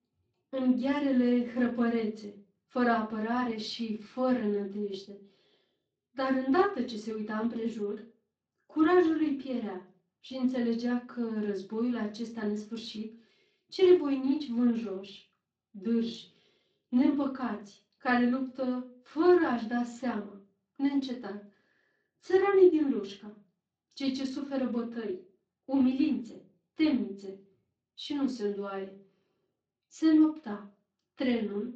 în ghearele hrăpărețe, fără apărare și fără nădejde. Dar îndată ce se uita prejur, curajul lui pierea și înțelegea că războiul acesta nesfârșit cere voinici vânjoși, dârji, neîmpăcați, care luptă fără a-și da seama, neîncetat. Țăranii din lușca, cei ce suferă bătăi, umilințe, temnițe și nu se îndoaie. Se nopta, trenul